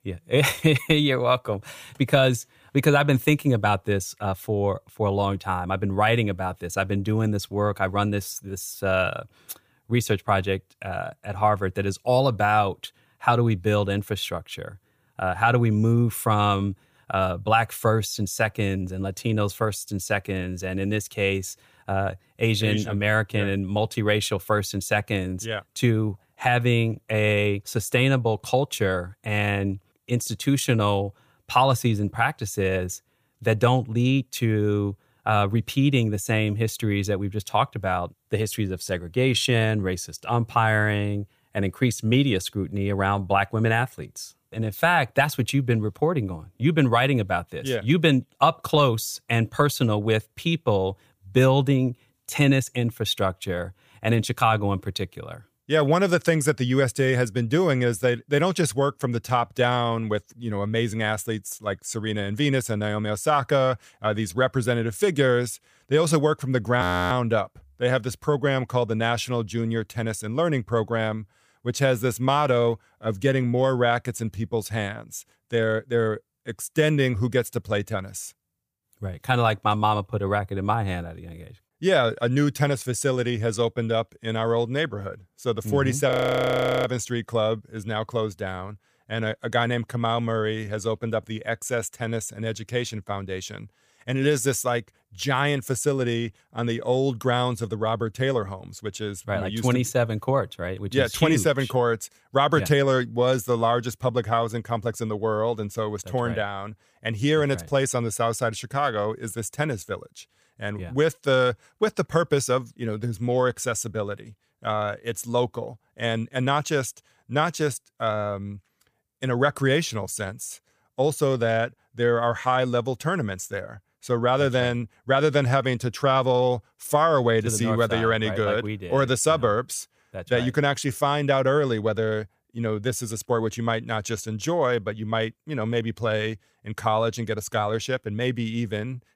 you. Yeah. You're welcome. Because because I've been thinking about this uh, for for a long time. I've been writing about this. I've been doing this work. I run this this uh, research project uh, at Harvard that is all about how do we build infrastructure, uh, how do we move from uh, black first and seconds and Latinos first and seconds, and in this case, uh, Asian American yeah. and multiracial first and seconds yeah. to having a sustainable culture and institutional. Policies and practices that don't lead to uh, repeating the same histories that we've just talked about the histories of segregation, racist umpiring, and increased media scrutiny around black women athletes. And in fact, that's what you've been reporting on. You've been writing about this, yeah. you've been up close and personal with people building tennis infrastructure, and in Chicago in particular. Yeah, one of the things that the USDA has been doing is they, they don't just work from the top down with, you know, amazing athletes like Serena and Venus and Naomi Osaka, uh, these representative figures. They also work from the ground up. They have this program called the National Junior Tennis and Learning Program, which has this motto of getting more rackets in people's hands. They're, they're extending who gets to play tennis. Right, kind of like my mama put a racket in my hand at a young age yeah a new tennis facility has opened up in our old neighborhood so the 47th mm-hmm. street club is now closed down and a, a guy named kamal murray has opened up the excess tennis and education foundation and it is this like giant facility on the old grounds of the robert taylor homes which is right, you know, like 27 to, courts right which yeah, is 27 huge. courts robert yeah. taylor was the largest public housing complex in the world and so it was That's torn right. down and here That's in right. its place on the south side of chicago is this tennis village and yeah. with the with the purpose of you know there's more accessibility, uh, it's local and and not just not just um, in a recreational sense. Also, that there are high level tournaments there. So rather That's than true. rather than having to travel far away to, to see whether side, you're any right, good, like did, or the suburbs, yeah. That's that right. you can actually find out early whether you know, this is a sport which you might not just enjoy, but you might, you know, maybe play in college and get a scholarship and maybe even,